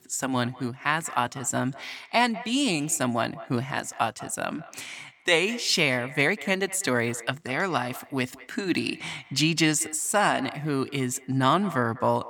someone who has autism and being someone who has autism. They share very candid stories of their life with Pootie, Gigi's son, who is nonverbal.